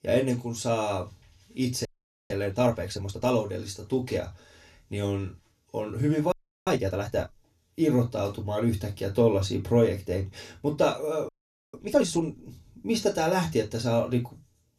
ja ennen kuin saa itselleen tarpeeksi sellaista taloudellista tukea, niin on, on hyvin vaikeaa lähteä irrottautumaan yhtäkkiä tollaisiin projekteihin. Mutta mikä olisi sun, mistä tämä lähti, että sä